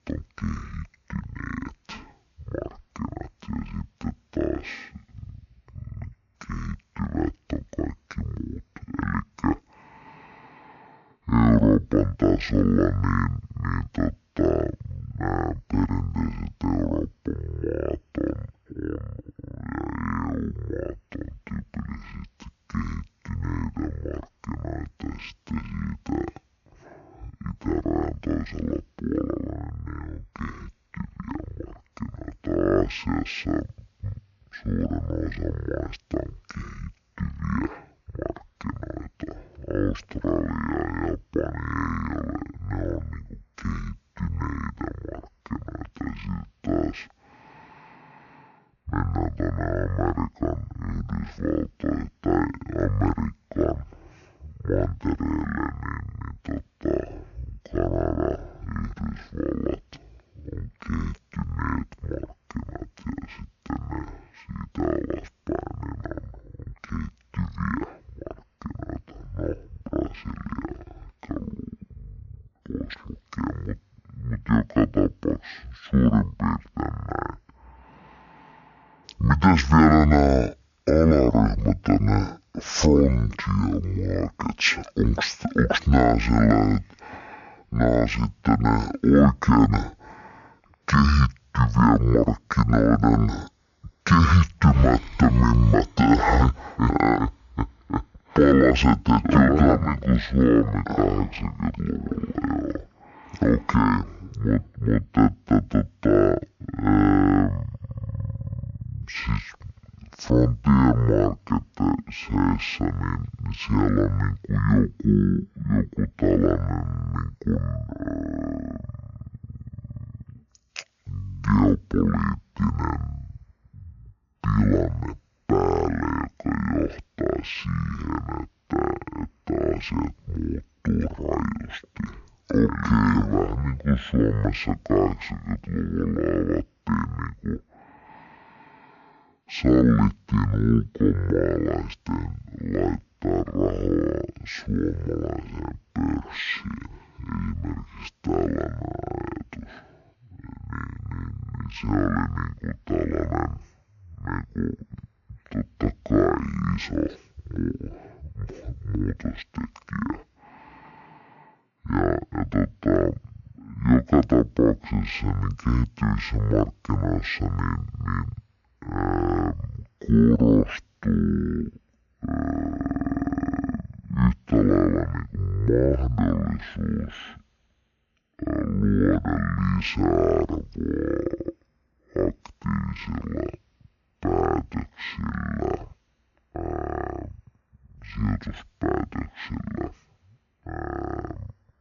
on kehittyneet markkinat ja sitten taas kehittyvät on kaikki muut, eli Euroopan tasolla niin, niin tota, nämä perinteiset Euroopan maat on, on, ja EU-maat on tyypillisesti kehittyneitä markkinoita ja sitten siitä itärajan toisella puolella niin ne on kehittyviä markkinoita. Aasiassa suurin osa maista on kehittyviä markkinoita. Australia ja Japani ei ole, ne on niinku kehittyneitä markkinoita ja sitten taas mennään tuonne Amerikan Yhdysvaltoihin tai Amerikan mantereelle, niin, niin tota, Kanada, Yhdysvallat on kehittyneet markkinat ja sitten ne siitä alaspäin niin on, on kehittyviä markkinoita. No, Brasilia ehkä on ollut pois lukee, mutta mut joka tapauksessa suurin piirtein näin. Mitäs vielä nämä alaryhmät, ne frontier markets? Onko nämä sellainen, että nämä sitten ne oikein kehittyviä markkinoiden kehittymättömimmät palaset. Se on joten... vähän niin kuin Suomi 80-luvulla, joo. Okei. Okay. Mutta mut tota, siis Frontier Marketissa niin, niin, siellä on niin kuin joku, joku tällainen niin kuin, ä, geopoliittinen tilanne päälle, joka johtaa siihen, että, että asiat muuttuu rajusti. Okay. Eli vähän niin kuin Suomessa 80-luvulla avattiin niin kuin, sallittiin ulkomaalaisten laittaa rahaa suomalaiseen pörssiin. Esimerkiksi tällainen ajatus. Niin, niin, niin se oli niin kuin tällainen niin kuin totta kai iso mu- muutostekijä. Ja, ja tota, joka tapauksessa niin kehittyvissä markkinoissa niin, niin, ää, korostuu ää, yhtä lailla niin kuin mahdollisuus luoda lisäarvoa aktiivisilla päätöksillä, ää, sijoituspäätöksillä ää,